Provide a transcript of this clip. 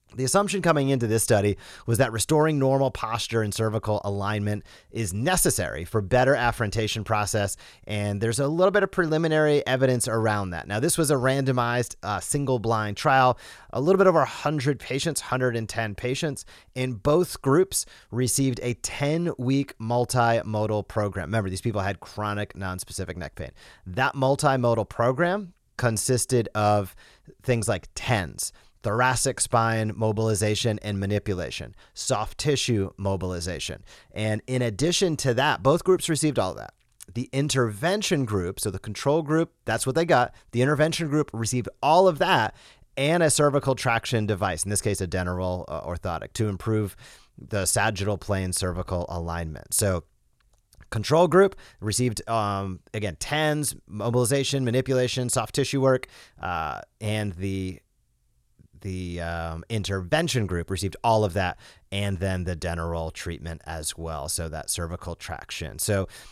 the assumption coming into this study was that restoring normal posture and cervical alignment is necessary for better affrontation process and there's a little bit of preliminary evidence around that now this was a randomized uh, single blind trial a little bit over 100 patients 110 patients in both groups received a 10-week multimodal program remember these people had chronic non-specific neck pain that multimodal program consisted of things like tens Thoracic spine mobilization and manipulation, soft tissue mobilization, and in addition to that, both groups received all of that. The intervention group, so the control group, that's what they got. The intervention group received all of that and a cervical traction device, in this case, a dental uh, orthotic, to improve the sagittal plane cervical alignment. So, control group received um, again tens mobilization, manipulation, soft tissue work, uh, and the the um, intervention group received all of that and then the general treatment as well so that cervical traction so